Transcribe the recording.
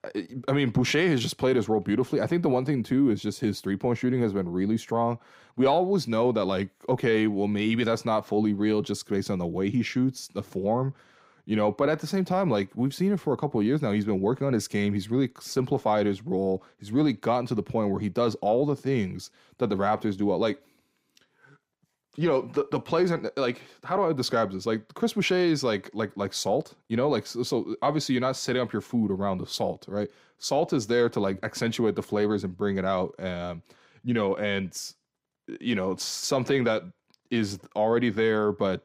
I mean, Boucher has just played his role beautifully. I think the one thing, too, is just his three-point shooting has been really strong. We always know that, like, okay, well, maybe that's not fully real just based on the way he shoots the form, you know, but at the same time, like, we've seen it for a couple of years now. He's been working on his game. He's really simplified his role. He's really gotten to the point where he does all the things that the Raptors do well. Like... You know, the, the plays are like how do I describe this? Like Chris Boucher is like like like salt, you know, like so, so obviously you're not setting up your food around the salt, right? Salt is there to like accentuate the flavors and bring it out. Um, you know, and you know, it's something that is already there but